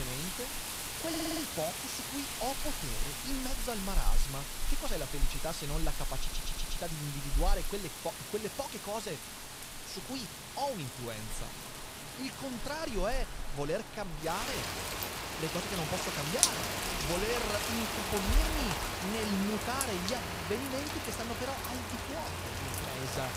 Quel poco su cui ho potere in mezzo al marasma. Che cos'è la felicità se non la capacità di individuare quelle, po- quelle poche cose su cui ho un'influenza? Il contrario è voler cambiare le cose che non posso cambiare, voler incaponirmi nel mutare gli avvenimenti che stanno però al di fuori della mia presa